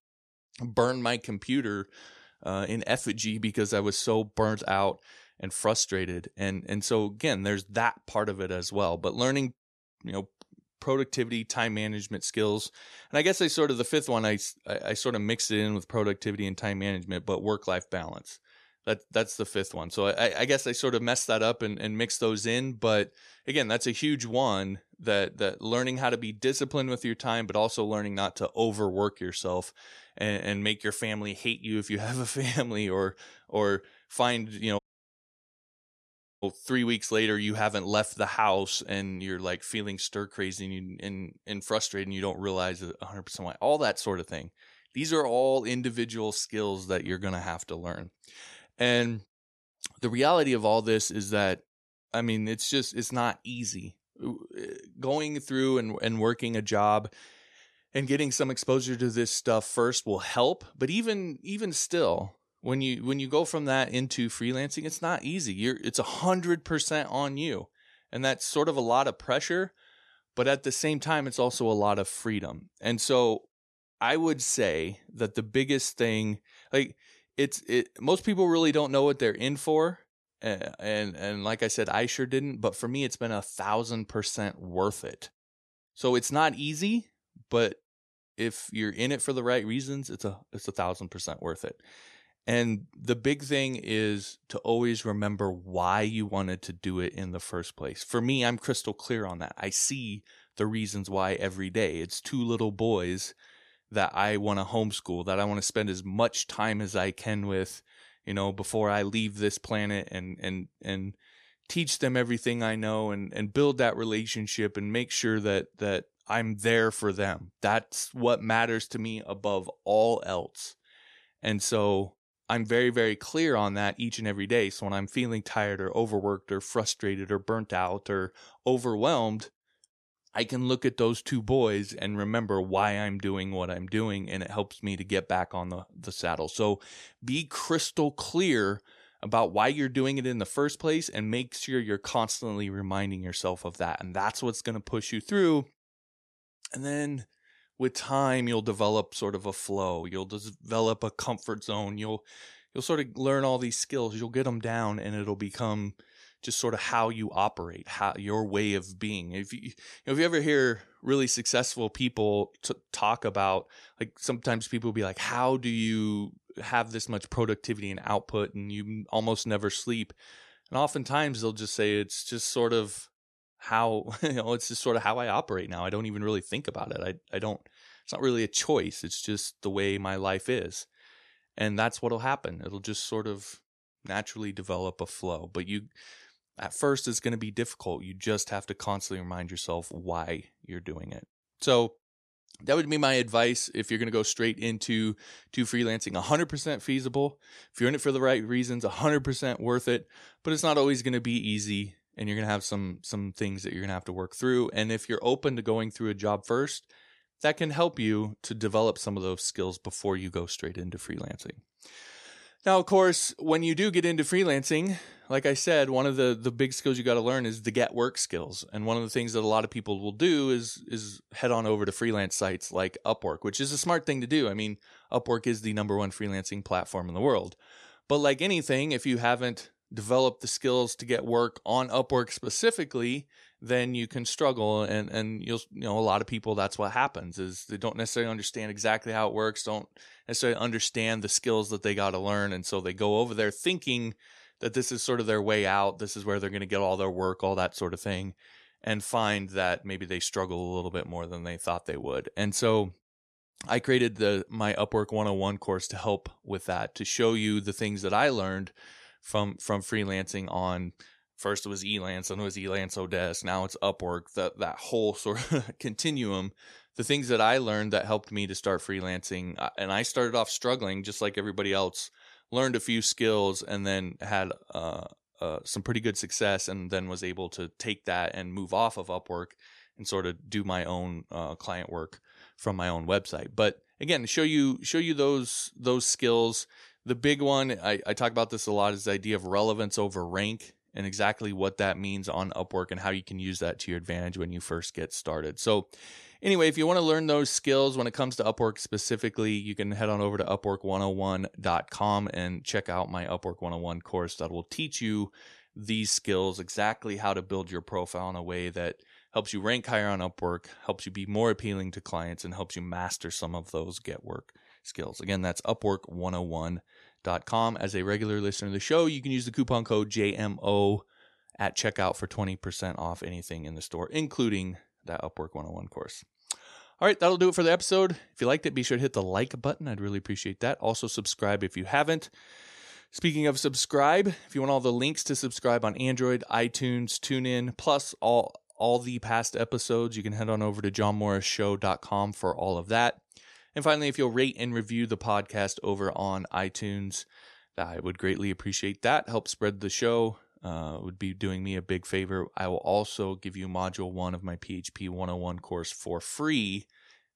burn my computer uh, in effigy because i was so burnt out and frustrated and and so again there's that part of it as well but learning you know productivity time management skills and i guess i sort of the fifth one i, I sort of mixed it in with productivity and time management but work-life balance that, that's the fifth one. So I, I guess I sort of messed that up and, and mixed those in. But again, that's a huge one that, that learning how to be disciplined with your time, but also learning not to overwork yourself and, and make your family hate you if you have a family or, or find, you know, three weeks later, you haven't left the house and you're like feeling stir crazy and, and, and frustrated and you don't realize a hundred percent why all that sort of thing. These are all individual skills that you're going to have to learn and the reality of all this is that i mean it's just it's not easy going through and, and working a job and getting some exposure to this stuff first will help but even even still when you when you go from that into freelancing it's not easy you're it's a hundred percent on you and that's sort of a lot of pressure but at the same time it's also a lot of freedom and so i would say that the biggest thing like it's it. Most people really don't know what they're in for, and and, and like I said, I sure didn't. But for me, it's been a thousand percent worth it. So it's not easy, but if you're in it for the right reasons, it's a it's a thousand percent worth it. And the big thing is to always remember why you wanted to do it in the first place. For me, I'm crystal clear on that. I see the reasons why every day. It's two little boys that i want to homeschool that i want to spend as much time as i can with you know before i leave this planet and and and teach them everything i know and and build that relationship and make sure that that i'm there for them that's what matters to me above all else and so i'm very very clear on that each and every day so when i'm feeling tired or overworked or frustrated or burnt out or overwhelmed i can look at those two boys and remember why i'm doing what i'm doing and it helps me to get back on the, the saddle so be crystal clear about why you're doing it in the first place and make sure you're constantly reminding yourself of that and that's what's going to push you through and then with time you'll develop sort of a flow you'll develop a comfort zone you'll you'll sort of learn all these skills you'll get them down and it'll become just sort of how you operate, how your way of being. If you, you know, if you ever hear really successful people t- talk about, like sometimes people will be like, "How do you have this much productivity and output, and you almost never sleep?" And oftentimes they'll just say, "It's just sort of how, you know, it's just sort of how I operate now. I don't even really think about it. I, I don't. It's not really a choice. It's just the way my life is, and that's what'll happen. It'll just sort of naturally develop a flow. But you. At first it's going to be difficult. You just have to constantly remind yourself why you're doing it. So that would be my advice if you're going to go straight into to freelancing, 100% feasible. If you're in it for the right reasons, 100% worth it, but it's not always going to be easy and you're going to have some some things that you're going to have to work through. And if you're open to going through a job first, that can help you to develop some of those skills before you go straight into freelancing. Now of course, when you do get into freelancing, like I said, one of the, the big skills you gotta learn is the get work skills. And one of the things that a lot of people will do is is head on over to freelance sites like Upwork, which is a smart thing to do. I mean, Upwork is the number one freelancing platform in the world. But like anything, if you haven't develop the skills to get work on Upwork specifically then you can struggle and and you'll you know a lot of people that's what happens is they don't necessarily understand exactly how it works don't necessarily understand the skills that they got to learn and so they go over there thinking that this is sort of their way out this is where they're going to get all their work all that sort of thing and find that maybe they struggle a little bit more than they thought they would and so i created the my Upwork 101 course to help with that to show you the things that i learned from from freelancing on first it was Elance and it was Elance Odesk, now it's Upwork that that whole sort of continuum the things that I learned that helped me to start freelancing and I started off struggling just like everybody else learned a few skills and then had uh, uh, some pretty good success and then was able to take that and move off of Upwork and sort of do my own uh, client work from my own website but again show you show you those those skills. The big one, I, I talk about this a lot, is the idea of relevance over rank and exactly what that means on Upwork and how you can use that to your advantage when you first get started. So, anyway, if you want to learn those skills when it comes to Upwork specifically, you can head on over to Upwork101.com and check out my Upwork 101 course that will teach you these skills exactly how to build your profile in a way that helps you rank higher on Upwork, helps you be more appealing to clients, and helps you master some of those get work. Skills again. That's upwork101.com. As a regular listener of the show, you can use the coupon code JMO at checkout for twenty percent off anything in the store, including that Upwork 101 course. All right, that'll do it for the episode. If you liked it, be sure to hit the like button. I'd really appreciate that. Also, subscribe if you haven't. Speaking of subscribe, if you want all the links to subscribe on Android, iTunes, TuneIn, plus all all the past episodes, you can head on over to JohnMorrisShow.com for all of that. And finally, if you'll rate and review the podcast over on iTunes, I would greatly appreciate that. Help spread the show. Uh, would be doing me a big favor. I will also give you module one of my PHP 101 course for free